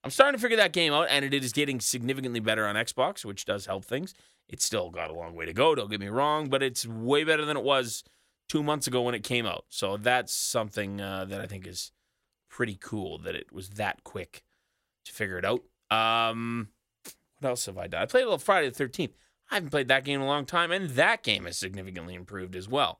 i'm starting to figure that game out and it is getting significantly better on xbox which does help things it's still got a long way to go don't get me wrong but it's way better than it was Two months ago when it came out. So that's something uh, that I think is pretty cool that it was that quick to figure it out. Um, what else have I done? I played a little Friday the 13th. I haven't played that game in a long time, and that game has significantly improved as well.